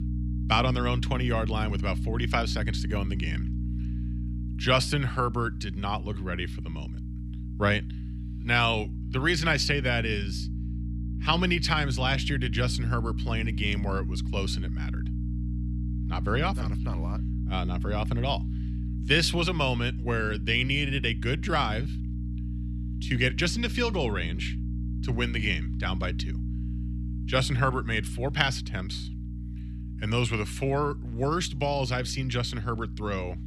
about on their own 20 yard line with about 45 seconds to go in the game, Justin Herbert did not look ready for the moment, right? Now, the reason I say that is how many times last year did Justin Herbert play in a game where it was close and it mattered? Not very often. Not, not a lot. Uh, not very often at all. This was a moment where they needed a good drive to get just into field goal range to win the game down by two. Justin Herbert made four pass attempts, and those were the four worst balls I've seen Justin Herbert throw